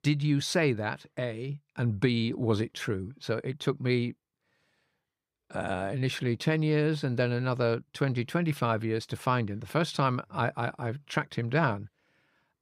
Did you say that, A? And B, was it true? So it took me. Uh, initially, ten years, and then another 20, 25 years to find him. The first time I, I, I tracked him down,